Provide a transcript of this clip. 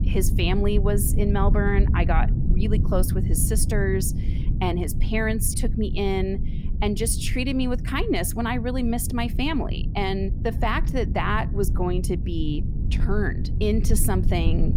his family was in Melbourne. I got really close with his sisters, and his parents took me in. And just treated me with kindness when I really missed my family. And the fact that that was going to be turned into something